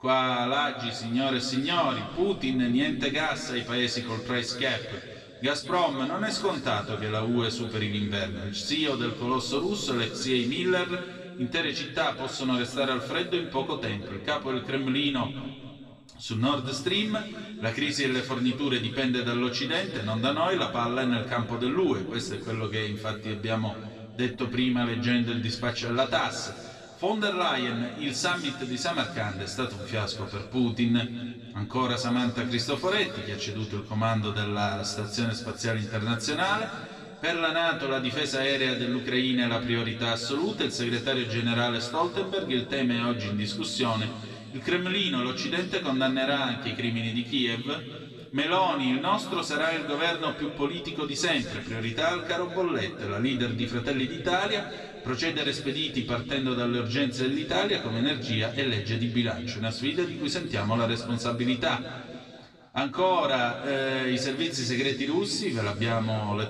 l'Aggi, signore e signori. Putin, niente gas ai paesi col price cap. Gazprom, non è scontato che la UE superi l'inverno. Il CEO del colosso russo, Alexei Miller. Intere città possono restare al freddo in poco tempo. Il capo del Cremlino su Nord Stream. La crisi delle forniture dipende dall'Occidente, non da noi. La palla è nel campo dell'UE. Questo è quello che, infatti, abbiamo detto prima, leggendo il dispaccio della TAS. Von der Leyen: il summit di Samarkand è stato un fiasco per Putin. Ancora Samantha Cristoforetti, che ha ceduto il comando della stazione spaziale internazionale. Per la NATO la difesa aerea dell'Ucraina è la priorità assoluta. Il segretario generale Stoltenberg, il tema è oggi in discussione. Il Cremlino: l'Occidente condannerà anche i crimini di Kiev? Meloni: il nostro sarà il governo più politico di sempre. Priorità al caro Bollette, la leader di Fratelli d'Italia. Procedere spediti partendo dalle urgenze dell'Italia come energia e legge di bilancio. Una sfida di cui sentiamo la responsabilità. Ancora eh, i servizi segreti russi, ve l'abbiamo